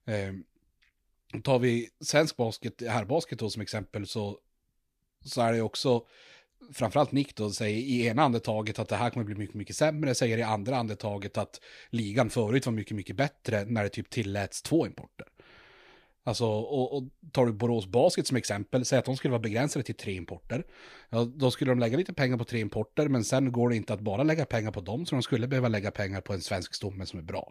Tar vi svensk basket, herrbasket då som exempel så, så är det ju också, framförallt nick då, säger i ena andetaget att det här kommer bli mycket, mycket sämre, säger i andra andetaget att ligan förut var mycket, mycket bättre när det typ tilläts två importer. Alltså, och, och tar du Borås Basket som exempel, säg att de skulle vara begränsade till tre importer, ja, då skulle de lägga lite pengar på tre importer, men sen går det inte att bara lägga pengar på dem, så de skulle behöva lägga pengar på en svensk stomme som är bra.